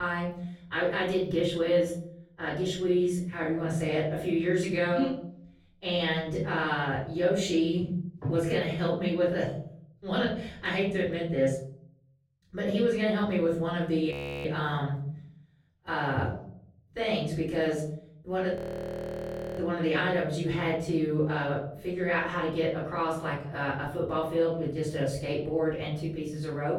I, I did Gishwiz, uh Gishwiz, however you want to say it, a few years ago. and uh Yoshi was going to help me with a one i hate to admit this but he was going to help me with one of the um uh things because one of the one of the items you had to uh figure out how to get across like uh, a football field with just a skateboard and two pieces of